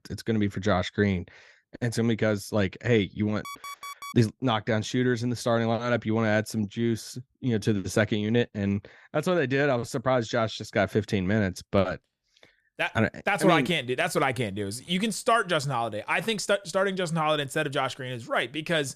it's going to be for Josh Green. And so, because, like, hey, you want. These knockdown shooters in the starting lineup. You want to add some juice, you know, to the second unit, and that's what they did. I was surprised Josh just got 15 minutes, but that, thats I what mean, I can't do. That's what I can't do. Is you can start Justin Holiday. I think start, starting Justin Holiday instead of Josh Green is right because